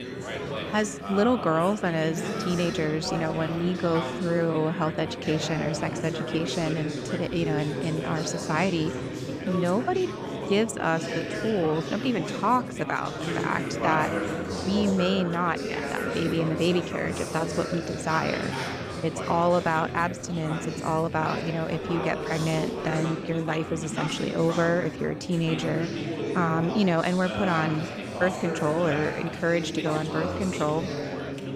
as little girls and as teenagers, you know, when we go through health education or sex education and today, you know, in, in our society, nobody gives us the tools. Nobody even talks about the fact that. We may not get that baby in the baby carriage if that's what we desire. It's all about abstinence. It's all about, you know, if you get pregnant, then your life is essentially over if you're a teenager, um, you know, and we're put on birth control or encouraged to go on birth control,